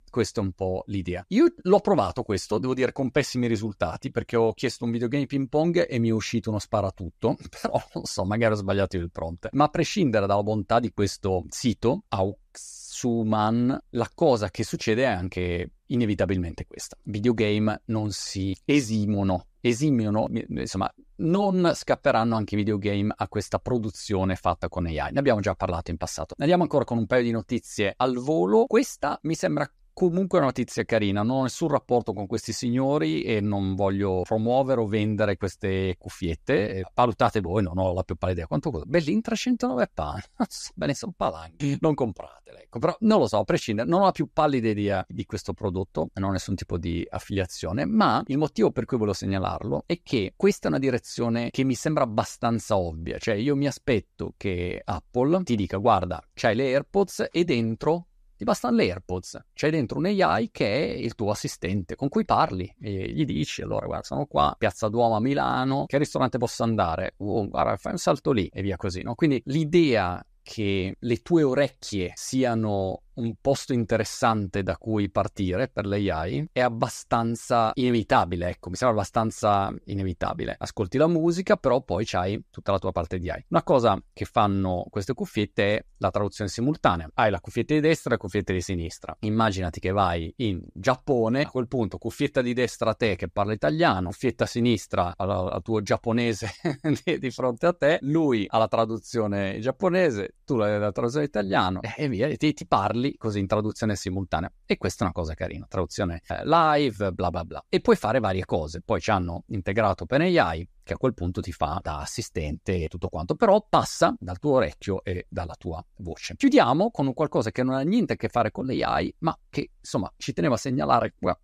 questa è un po l'idea io l'ho provato questo devo dire con pessimi risultati perché ho chiesto un videogame ping pong e mi è uscito uno sparatutto. però non so magari ho sbagliato il pronte ma a prescindere dalla bontà di questo sito au su Man la cosa che succede è anche inevitabilmente questa videogame non si esimono Esimono, insomma non scapperanno anche i videogame a questa produzione fatta con AI ne abbiamo già parlato in passato andiamo ancora con un paio di notizie al volo questa mi sembra Comunque è una notizia carina, non ho nessun rapporto con questi signori e non voglio promuovere o vendere queste cuffiette. E palutate voi, non ho la più pallida idea, quanto costa. Bell'In 309. Me so, ne sono palanghi, Non compratele. Ecco, però non lo so, a prescindere. Non ho la più pallida idea di questo prodotto, non ho nessun tipo di affiliazione. Ma il motivo per cui voglio segnalarlo è che questa è una direzione che mi sembra abbastanza ovvia. Cioè, io mi aspetto che Apple ti dica: guarda, c'hai le AirPods, e dentro. Basta l'AirPods, c'è dentro un AI che è il tuo assistente con cui parli e gli dici: Allora, guarda, sono qua, Piazza Duomo, a Milano, che ristorante posso andare? Oh, guarda, fai un salto lì e via così. No? Quindi l'idea che le tue orecchie siano. Un posto interessante da cui partire per l'AI è abbastanza inevitabile. Ecco, mi sembra abbastanza inevitabile. Ascolti la musica, però poi c'hai tutta la tua parte di AI. Una cosa che fanno queste cuffiette è la traduzione simultanea. Hai la cuffietta di destra e la cuffietta di sinistra. Immaginati che vai in Giappone, a quel punto, cuffietta di destra a te che parla italiano, cuffietta a sinistra al tuo giapponese di, di fronte a te, lui ha la traduzione giapponese, tu la, la traduzione italiana eh, e via, e ti, ti parli. Così in traduzione simultanea, e questa è una cosa carina: traduzione live, bla bla bla, e puoi fare varie cose. Poi ci hanno integrato AI. Che a quel punto ti fa da assistente e tutto quanto, però passa dal tuo orecchio e dalla tua voce. Chiudiamo con un qualcosa che non ha niente a che fare con le AI, ma che insomma ci teneva a segnalare